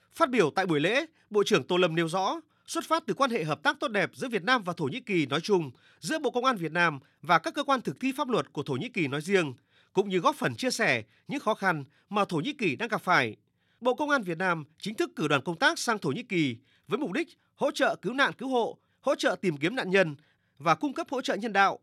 Phát biểu tại buổi lễ, Bộ trưởng Tô Lâm nêu rõ, xuất phát từ quan hệ hợp tác tốt đẹp giữa Việt Nam và Thổ Nhĩ Kỳ nói chung, giữa Bộ Công an Việt Nam và các cơ quan thực thi pháp luật của Thổ Nhĩ Kỳ nói riêng, cũng như góp phần chia sẻ những khó khăn mà Thổ Nhĩ Kỳ đang gặp phải, Bộ Công an Việt Nam chính thức cử đoàn công tác sang Thổ Nhĩ Kỳ với mục đích hỗ trợ cứu nạn cứu hộ, hỗ trợ tìm kiếm nạn nhân và cung cấp hỗ trợ nhân đạo,